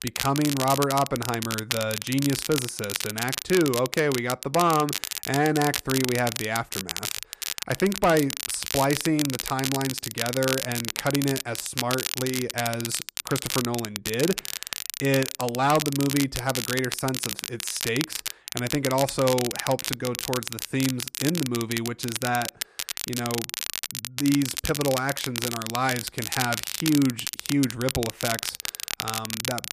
becoming Robert Oppenheimer the genius physicist and act two okay we got the bomb and act three we have the aftermath I think by splicing the timelines together and cutting it as smartly as possible Christopher Nolan did. It allowed the movie to have a greater sense of its stakes. And I think it also helped to go towards the themes in the movie, which is that, you know, these pivotal actions in our lives can have huge, huge ripple effects um, that